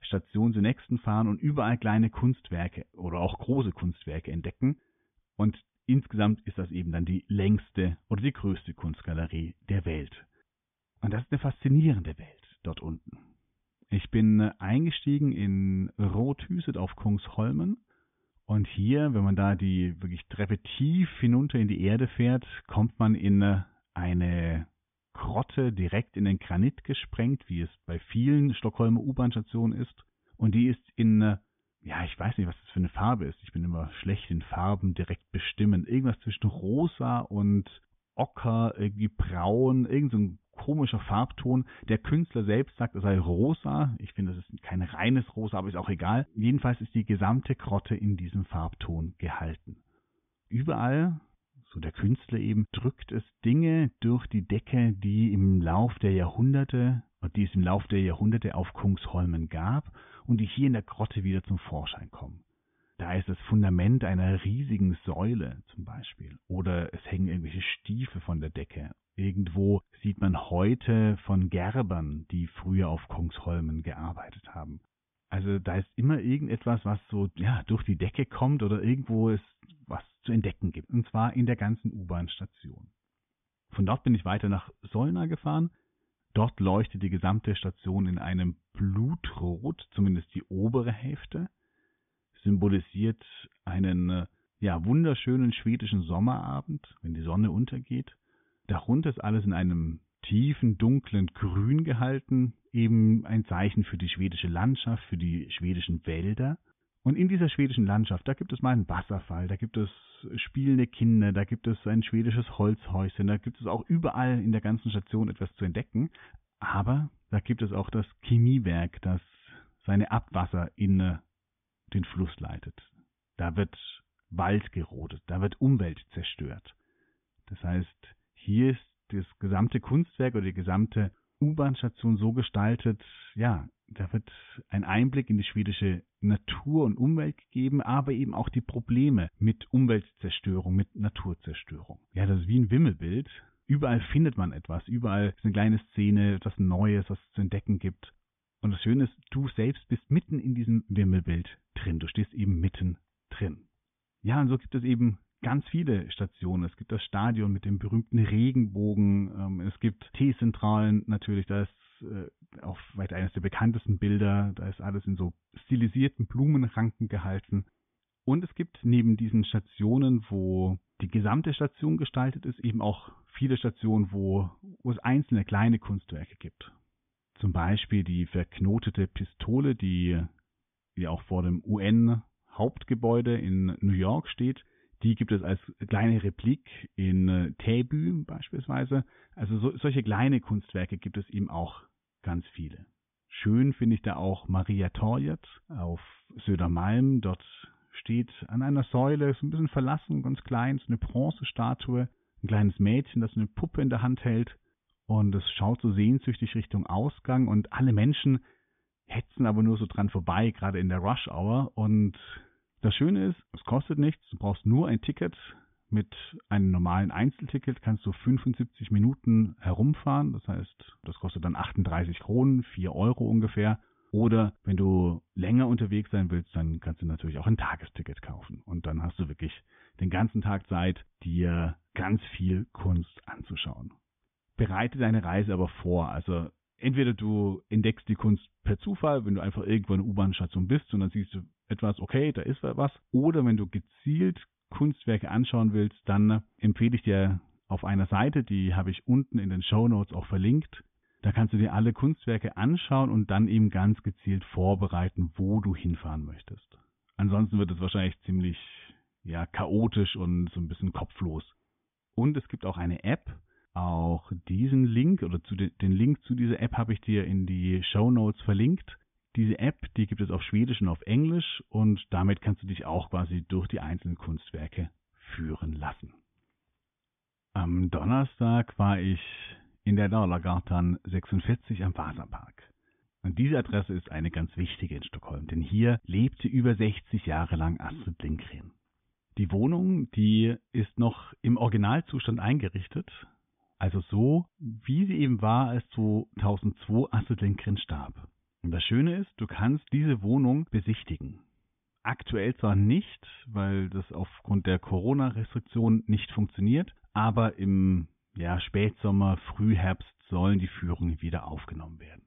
Station zur nächsten fahren und überall kleine Kunstwerke oder auch große Kunstwerke entdecken. Und insgesamt ist das eben dann die längste oder die größte Kunstgalerie der Welt. Und das ist eine faszinierende Welt dort unten. Ich bin eingestiegen in Rothüset auf Kungsholmen. Und hier, wenn man da die wirklich Treppe tief hinunter in die Erde fährt, kommt man in eine Grotte direkt in den Granit gesprengt, wie es bei vielen Stockholmer U-Bahn-Stationen ist. Und die ist in ja, ich weiß nicht, was das für eine Farbe ist. Ich bin immer schlecht in Farben direkt bestimmen. Irgendwas zwischen Rosa und Ocker, irgendwie Braun, irgend so ein komischer Farbton. Der Künstler selbst sagt, es sei Rosa. Ich finde, das ist kein reines Rosa, aber ist auch egal. Jedenfalls ist die gesamte Grotte in diesem Farbton gehalten. Überall So, der Künstler eben drückt es Dinge durch die Decke, die im Lauf der Jahrhunderte, die es im Lauf der Jahrhunderte auf Kungsholmen gab und die hier in der Grotte wieder zum Vorschein kommen. Da ist das Fundament einer riesigen Säule zum Beispiel. Oder es hängen irgendwelche Stiefel von der Decke. Irgendwo sieht man heute von Gerbern, die früher auf Kungsholmen gearbeitet haben. Also, da ist immer irgendetwas, was so, ja, durch die Decke kommt oder irgendwo es was zu entdecken gibt. Und zwar in der ganzen U-Bahn-Station. Von dort bin ich weiter nach Solna gefahren. Dort leuchtet die gesamte Station in einem Blutrot, zumindest die obere Hälfte. Symbolisiert einen, ja, wunderschönen schwedischen Sommerabend, wenn die Sonne untergeht. Darunter ist alles in einem tiefen, dunklen Grün gehalten. Eben ein Zeichen für die schwedische Landschaft, für die schwedischen Wälder. Und in dieser schwedischen Landschaft, da gibt es mal einen Wasserfall, da gibt es spielende Kinder, da gibt es ein schwedisches Holzhäuschen, da gibt es auch überall in der ganzen Station etwas zu entdecken. Aber da gibt es auch das Chemiewerk, das seine Abwasser in den Fluss leitet. Da wird Wald gerodet, da wird Umwelt zerstört. Das heißt, hier ist das gesamte Kunstwerk oder die gesamte. U-Bahn-Station so gestaltet, ja, da wird ein Einblick in die schwedische Natur und Umwelt gegeben, aber eben auch die Probleme mit Umweltzerstörung, mit Naturzerstörung. Ja, das ist wie ein Wimmelbild. Überall findet man etwas, überall ist eine kleine Szene, etwas Neues, was es zu entdecken gibt. Und das Schöne ist, du selbst bist mitten in diesem Wimmelbild drin. Du stehst eben mitten drin. Ja, und so gibt es eben. Ganz viele Stationen. Es gibt das Stadion mit dem berühmten Regenbogen. Es gibt T-Zentralen natürlich. Da ist auch weit eines der bekanntesten Bilder. Da ist alles in so stilisierten Blumenranken gehalten. Und es gibt neben diesen Stationen, wo die gesamte Station gestaltet ist, eben auch viele Stationen, wo, wo es einzelne kleine Kunstwerke gibt. Zum Beispiel die verknotete Pistole, die ja auch vor dem UN-Hauptgebäude in New York steht. Die gibt es als kleine Replik in äh, Täby beispielsweise. Also so, solche kleine Kunstwerke gibt es eben auch ganz viele. Schön finde ich da auch Maria Toriet auf Södermalm. Dort steht an einer Säule, so ein bisschen verlassen, ganz klein, so eine Bronzestatue, ein kleines Mädchen, das so eine Puppe in der Hand hält und es schaut so sehnsüchtig Richtung Ausgang und alle Menschen hetzen aber nur so dran vorbei, gerade in der Rush Hour und. Das Schöne ist, es kostet nichts, du brauchst nur ein Ticket. Mit einem normalen Einzelticket kannst du 75 Minuten herumfahren. Das heißt, das kostet dann 38 Kronen, 4 Euro ungefähr. Oder wenn du länger unterwegs sein willst, dann kannst du natürlich auch ein Tagesticket kaufen. Und dann hast du wirklich den ganzen Tag Zeit, dir ganz viel Kunst anzuschauen. Bereite deine Reise aber vor. Also entweder du entdeckst die Kunst per Zufall, wenn du einfach irgendwo in der U-Bahn-Station bist und dann siehst du, etwas, okay, da ist was. Oder wenn du gezielt Kunstwerke anschauen willst, dann empfehle ich dir auf einer Seite, die habe ich unten in den Show Notes auch verlinkt. Da kannst du dir alle Kunstwerke anschauen und dann eben ganz gezielt vorbereiten, wo du hinfahren möchtest. Ansonsten wird es wahrscheinlich ziemlich, ja, chaotisch und so ein bisschen kopflos. Und es gibt auch eine App. Auch diesen Link oder zu den Link zu dieser App habe ich dir in die Shownotes verlinkt. Diese App, die gibt es auf Schwedisch und auf Englisch und damit kannst du dich auch quasi durch die einzelnen Kunstwerke führen lassen. Am Donnerstag war ich in der Laulagartan 46 am Waserpark. Und diese Adresse ist eine ganz wichtige in Stockholm, denn hier lebte über 60 Jahre lang Astrid Lindgren. Die Wohnung, die ist noch im Originalzustand eingerichtet, also so wie sie eben war, als 2002 Astrid Lindgren starb. Das Schöne ist, du kannst diese Wohnung besichtigen. Aktuell zwar nicht, weil das aufgrund der Corona-Restriktion nicht funktioniert, aber im ja, spätsommer, frühherbst sollen die Führungen wieder aufgenommen werden.